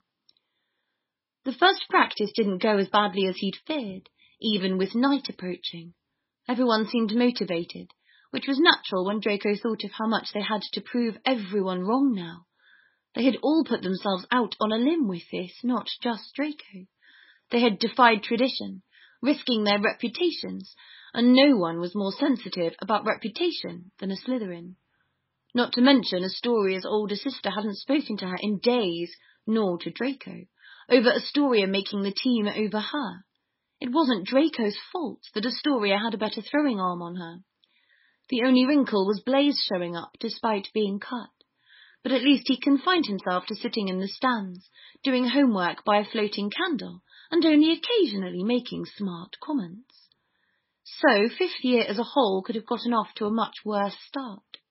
The first practice didn't go as badly as he'd feared, even with night approaching. Everyone seemed motivated, which was natural when Draco thought of how much they had to prove everyone wrong now. They had all put themselves out on a limb with this, not just Draco. They had defied tradition, risking their reputations, and no one was more sensitive about reputation than a Slytherin. Not to mention, Astoria's older sister hadn't spoken to her in days, nor to Draco, over Astoria making the team over her. It wasn't Draco's fault that Astoria had a better throwing arm on her. The only wrinkle was Blaze showing up despite being cut, but at least he confined himself to sitting in the stands, doing homework by a floating candle, and only occasionally making smart comments. So, fifth year as a whole could have gotten off to a much worse start.